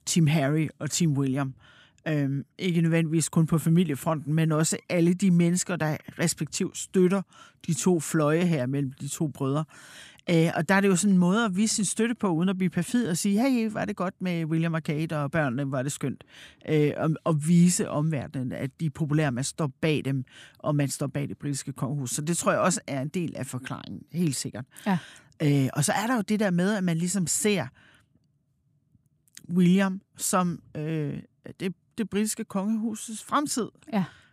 Tim Harry og Tim William. Øhm, ikke nødvendigvis kun på familiefronten, men også alle de mennesker, der respektivt støtter de to fløje her mellem de to brødre. Øh, og der er det jo sådan en måde at vise sin støtte på, uden at blive perfid og sige, hey, var det godt med William og Kate og børnene, var det skønt? Øh, og, og vise omverdenen, at de er populære, man står bag dem, og man står bag det britiske kongehus. Så det tror jeg også er en del af forklaringen, helt sikkert. Ja. Øh, og så er der jo det der med, at man ligesom ser William som... Øh, det det britiske kongehusets fremtid.